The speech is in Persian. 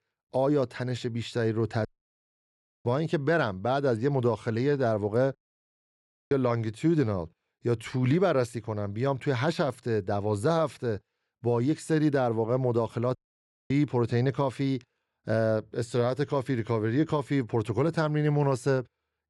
آیا تنش بیشتری رو تجربه با اینکه برم بعد از یه مداخله در واقع لانگیتودینال یا طولی بررسی کنم بیام توی 8 هفته 12 هفته با یک سری در واقع مداخلات غذایی پروتئین کافی استراحت کافی ریکاوری کافی پروتکل تمرینی مناسب